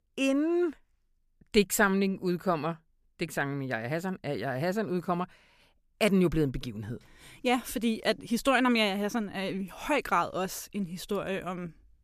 inden digtsamlingen udkommer, digtsamlingen jeg Hassan, at jeg Hassan udkommer, er den jo blevet en begivenhed. Ja, fordi at historien om jeg Hassan er i høj grad også en historie om